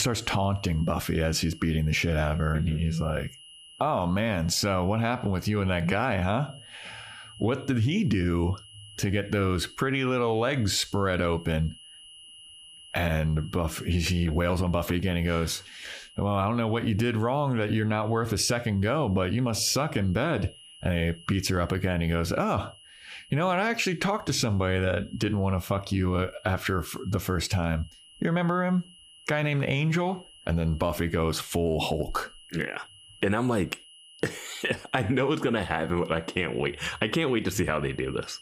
taunting Buffy as he's beating the shit out of her, mm-hmm. and he's like, "Oh man, so what happened with you and that guy, huh? What did he do to get those pretty little legs spread open?" And Buffy he wails on Buffy again. He goes, "Well, I don't know what you did wrong that you're not worth a second go, but you must suck in bed." And he beats her up again. He goes, "Oh." You know, and I actually talked to somebody that didn't want to fuck you uh, after f- the first time. You remember him? Guy named Angel. And then Buffy goes full Hulk. Yeah. And I'm like, I know it's gonna happen, but I can't wait. I can't wait to see how they do this.